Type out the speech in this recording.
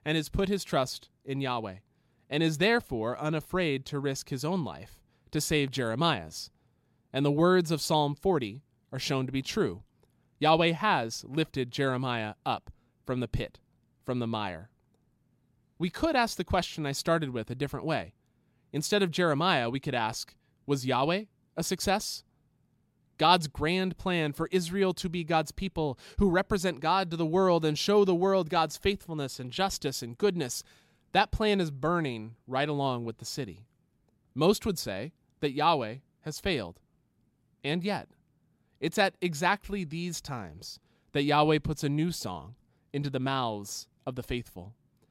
and has put his trust in Yahweh, and is therefore unafraid to risk his own life to save Jeremiah's. And the words of Psalm 40. Are shown to be true. Yahweh has lifted Jeremiah up from the pit, from the mire. We could ask the question I started with a different way. Instead of Jeremiah, we could ask, Was Yahweh a success? God's grand plan for Israel to be God's people, who represent God to the world and show the world God's faithfulness and justice and goodness, that plan is burning right along with the city. Most would say that Yahweh has failed. And yet, it's at exactly these times that Yahweh puts a new song into the mouths of the faithful,